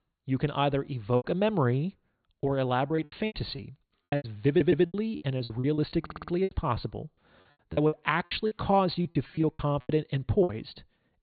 you can either evoke a memory or elaborate a fantasy as vividly and as realistically as possible that would actually cause you to feel confident and poised.